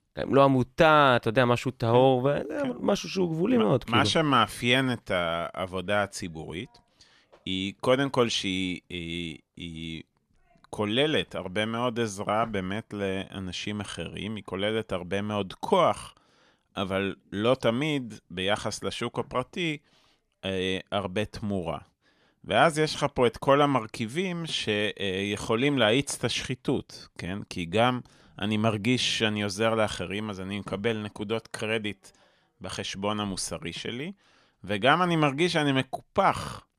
לא עמותה, אתה יודע, משהו טהור, וזה כן. משהו שהוא גבולי מה, מאוד. מה כאילו. שמאפיין את העבודה הציבורית, היא קודם כל שהיא היא, היא, היא כוללת הרבה מאוד עזרה באמת לאנשים אחרים, היא כוללת הרבה מאוד כוח, אבל לא תמיד ביחס לשוק הפרטי, הרבה תמורה. ואז יש לך פה את כל המרכיבים שיכולים להאיץ את השחיתות, כן? כי גם אני מרגיש שאני עוזר לאחרים, אז אני מקבל נקודות קרדיט בחשבון המוסרי שלי, וגם אני מרגיש שאני מקופח